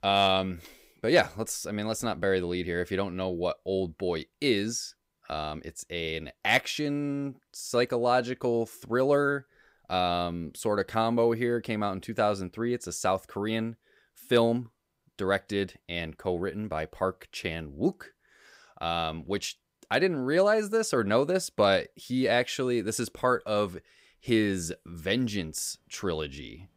But yeah, let's. I mean, let's not bury the lead here. If you don't know what Old Boy is, um, it's a, an action psychological thriller um, sort of combo. Here came out in two thousand three. It's a South Korean film directed and co-written by Park Chan Wook, um, which I didn't realize this or know this, but he actually this is part of his Vengeance trilogy.